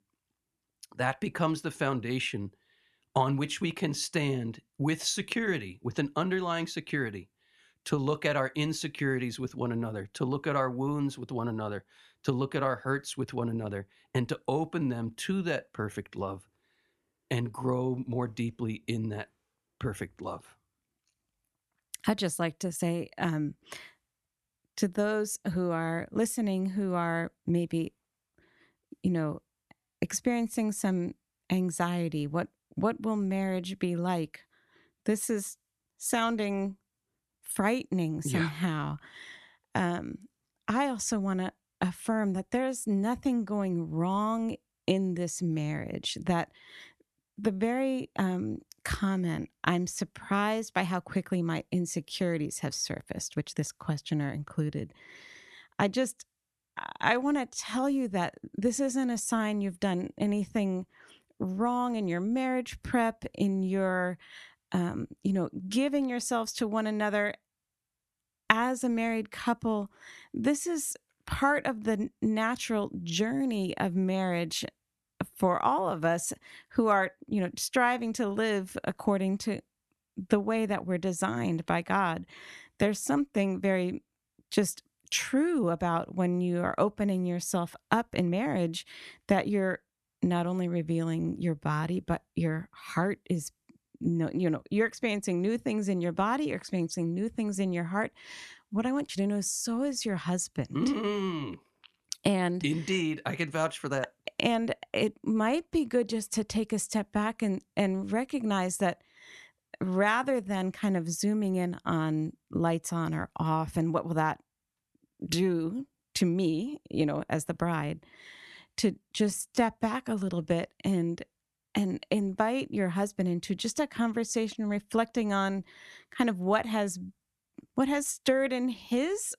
that becomes the foundation on which we can stand with security, with an underlying security to look at our insecurities with one another, to look at our wounds with one another, to look at our hurts with one another, and to open them to that perfect love and grow more deeply in that perfect love. I'd just like to say um, to those who are listening who are maybe you know, experiencing some anxiety. What what will marriage be like? This is sounding frightening somehow. Yeah. Um, I also want to affirm that there's nothing going wrong in this marriage. That the very um, comment, I'm surprised by how quickly my insecurities have surfaced, which this questioner included. I just i want to tell you that this isn't a sign you've done anything wrong in your marriage prep in your um, you know giving yourselves to one another as a married couple this is part of the natural journey of marriage for all of us who are you know striving to live according to the way that we're designed by god there's something very just True about when you are opening yourself up in marriage, that you're not only revealing your body, but your heart is. No, you know you're experiencing new things in your body. You're experiencing new things in your heart. What I want you to know is so is your husband. Mm-hmm. And indeed, I can vouch for that. And it might be good just to take a step back and and recognize that rather than kind of zooming in on lights on or off and what will that do to me you know as the bride to just step back a little bit and and invite your husband into just a conversation reflecting on kind of what has what has stirred in his